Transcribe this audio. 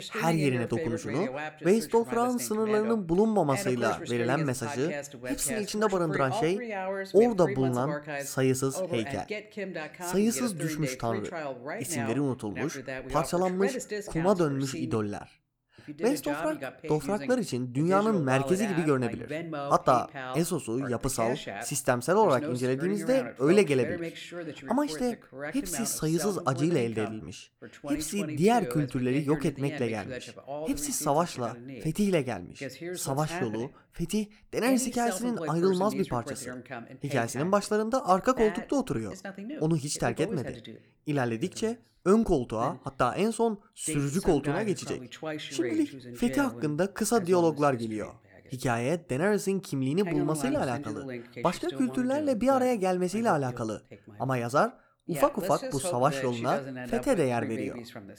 her yerine dokunuşunu, Waste Dothrak'ın sınırlarının bulunmamasıyla verilen mesajı hepsini içinde barındıran şey orada bulunan sayısız heykel. Sayısız düşmüş tanrı, isimleri unutulmuş, parçalanmış, kuma dönmüş idoller. West of Rock, dofraklar için dünyanın merkezi gibi görünebilir. Hatta Esos'u yapısal, sistemsel olarak incelediğimizde öyle gelebilir. Ama işte hepsi sayısız acıyla elde edilmiş. Hepsi diğer kültürleri yok etmekle gelmiş. Hepsi savaşla, fetihle gelmiş. Savaş yolu, fetih, Daenerys hikayesinin ayrılmaz bir parçası. Hikayesinin başlarında arka koltukta oturuyor. Onu hiç terk etmedi. İlerledikçe ön koltuğa hatta en son sürücü koltuğuna geçecek. Şimdilik Fethi hakkında kısa diyaloglar geliyor. Hikaye Daenerys'in kimliğini bulmasıyla alakalı, başka kültürlerle bir araya gelmesiyle alakalı ama yazar ufak ufak bu savaş yoluna Fete de yer veriyor.